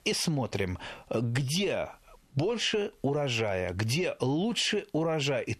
и смотрим, где больше урожая, где лучше урожая. И